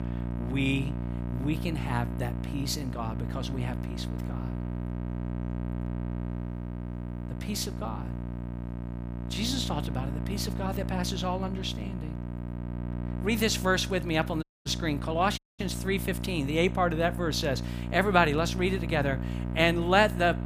we, we can have that peace in God because we have peace with God the peace of god jesus talked about it the peace of god that passes all understanding read this verse with me up on the screen colossians 3.15 the a part of that verse says everybody let's read it together and let the